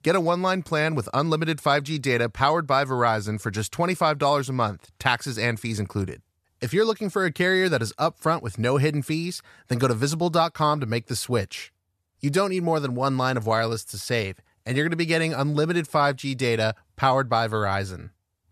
Get a one line plan with unlimited 5G data powered by Verizon for just $25 a month, taxes and fees included. If you're looking for a carrier that is upfront with no hidden fees, then go to Visible.com to make the switch. You don't need more than one line of wireless to save. And you're going to be getting unlimited 5G data powered by Verizon.